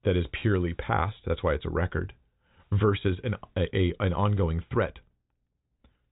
that is purely past. That's why it's a record, versus an a, a, an ongoing threat.